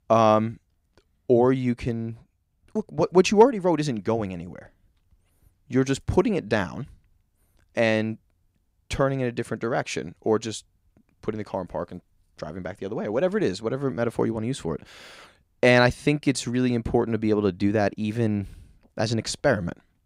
um, or you can what what you already wrote isn't going anywhere. You're just putting it down, and turning in a different direction or just putting the car in park and driving back the other way or whatever it is whatever metaphor you want to use for it and i think it's really important to be able to do that even as an experiment